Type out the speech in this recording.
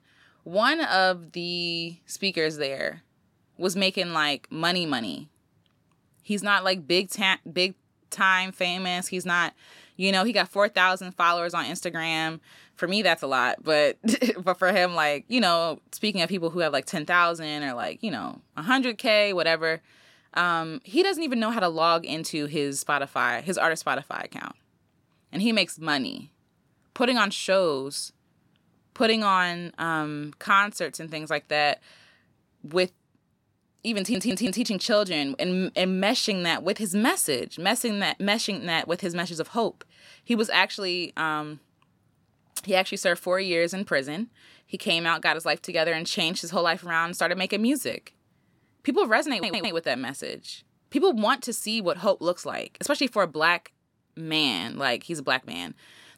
One of the speakers there was making like money, money. He's not like big, ta- big time famous. He's not, you know, he got 4000 followers on Instagram. For me that's a lot, but but for him like, you know, speaking of people who have like 10,000 or like, you know, 100k whatever. Um he doesn't even know how to log into his Spotify, his artist Spotify account. And he makes money putting on shows, putting on um concerts and things like that with even teaching children and and meshing that with his message messing that meshing that with his message of hope he was actually um, he actually served four years in prison he came out got his life together and changed his whole life around and started making music people resonate with that message people want to see what hope looks like especially for a black man like he's a black man